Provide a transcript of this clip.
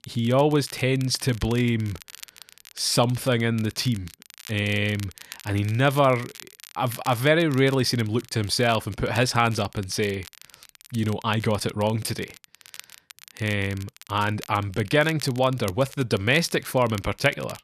he always tends to blame something in the team. Um and he never I've, I've very rarely seen him look to himself and put his hands up and say, you know, I got it wrong today. Um, and I'm beginning to wonder with the domestic form in particular.